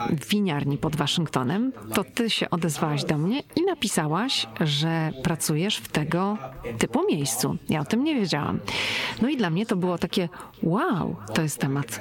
w winiarni pod Waszyngtonem, to ty się odezwałaś do mnie i napisałaś, że pracujesz w tego typu miejscu. Ja o tym nie wiedziałam. No i dla mnie to było takie, wow, to jest temat